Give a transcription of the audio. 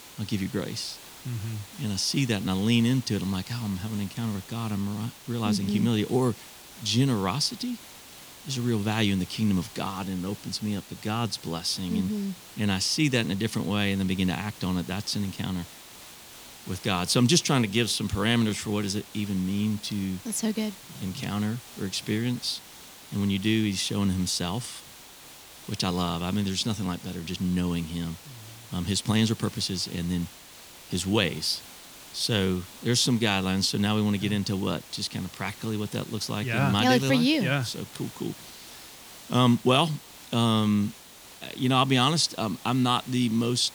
give you grace. Mm-hmm. And I see that, and I lean into it. I'm like, Oh, I'm having an encounter with God. I'm r- realizing mm-hmm. humility or generosity is a real value in the kingdom of God, and it opens me up to God's blessing. Mm-hmm. And and I see that in a different way, and then begin to act on it. That's an encounter with God. So I'm just trying to give some parameters for what does it even mean to that's so good encounter or experience. And when you do, He's showing Himself. Which I love. I mean, there's nothing like better just knowing Him, mm-hmm. um, His plans or purposes, and then His ways. So there's some guidelines. So now we want to get yeah. into what, just kind of practically, what that looks like yeah. in my yeah, like daily for life. You. Yeah. So cool, cool. Um, well, um, you know, I'll be honest. I'm, I'm not the most